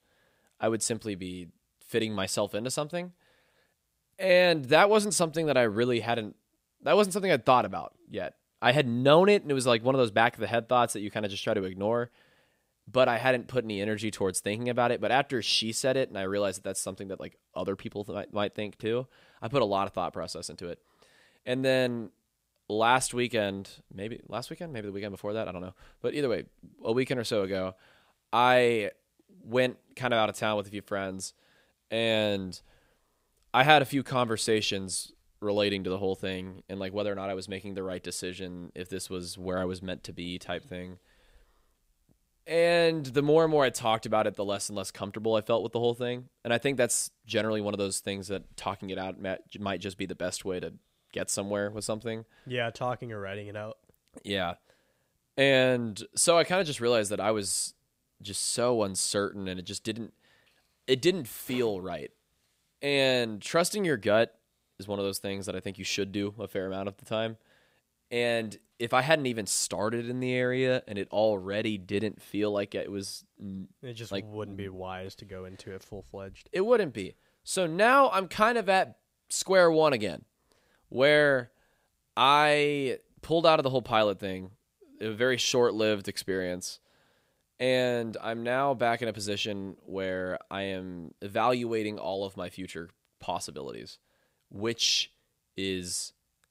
i would simply be fitting myself into something and that wasn't something that i really hadn't that wasn't something i thought about yet i had known it and it was like one of those back of the head thoughts that you kind of just try to ignore but i hadn't put any energy towards thinking about it but after she said it and i realized that that's something that like other people th- might think too i put a lot of thought process into it and then Last weekend, maybe last weekend, maybe the weekend before that, I don't know. But either way, a weekend or so ago, I went kind of out of town with a few friends, and I had a few conversations relating to the whole thing and like whether or not I was making the right decision, if this was where I was meant to be, type thing. And the more and more I talked about it, the less and less comfortable I felt with the whole thing. And I think that's generally one of those things that talking it out might just be the best way to get somewhere with something. Yeah, talking or writing it out. Yeah. And so I kind of just realized that I was just so uncertain and it just didn't it didn't feel right. And trusting your gut is one of those things that I think you should do a fair amount of the time. And if I hadn't even started in the area and it already didn't feel like it, it was it just like, wouldn't be wise to go into it full-fledged. It wouldn't be. So now I'm kind of at square one again. Where I pulled out of the whole pilot thing, a very short lived experience. And I'm now back in a position where I am evaluating all of my future possibilities, which is